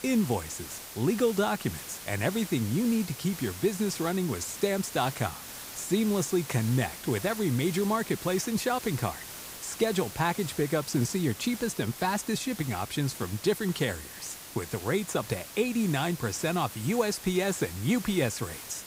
invoices, legal documents, and everything you need to keep your business running with Stamps.com seamlessly connect with every major marketplace and shopping cart. Schedule package pickups and see your cheapest and fastest shipping options from different carriers with rates up to 89% off USPS and UPS rates.